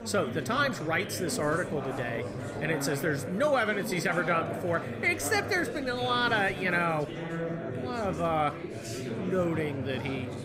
so the times writes this article today and it says there's no evidence he's ever done it before except there's been a lot of you know a lot of uh, noting that he